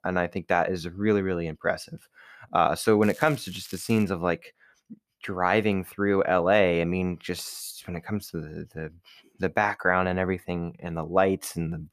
and I think that is really really impressive. Uh so when it comes to just the scenes of like driving through LA, I mean just when it comes to the the, the background and everything and the lights and the